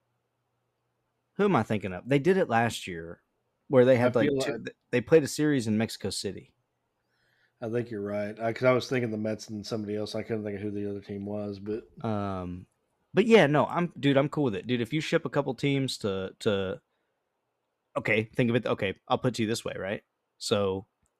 Who am I thinking of? They did it last year, where they had like, like they played a series in Mexico City. I think you're right because I, I was thinking the Mets and somebody else. I couldn't think of who the other team was, but um but yeah, no, I'm dude. I'm cool with it, dude. If you ship a couple teams to to, okay, think of it. Okay, I'll put it to you this way, right? so